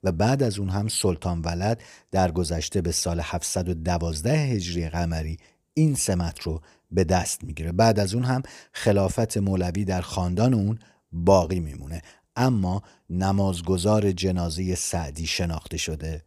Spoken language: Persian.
و بعد از اون هم سلطان ولد در گذشته به سال 712 هجری قمری این سمت رو به دست میگیره بعد از اون هم خلافت مولوی در خاندان اون باقی میمونه اما نمازگزار جنازه سعدی شناخته شده